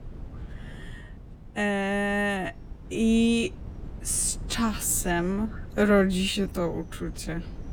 Eee, I z czasem rodzi się to uczucie.